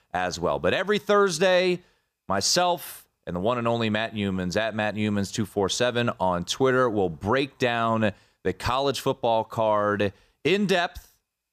as well. But every Thursday, myself and the one and only Matt Humans at Matt Humans two four seven on Twitter will break down the college football card in depth